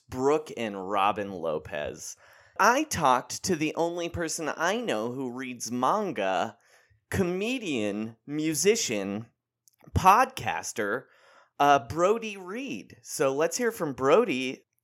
Brooke and Robin Lopez. I talked to the only person I know who reads manga, comedian, musician, podcaster, uh, Brody Reed. So let's hear from Brody.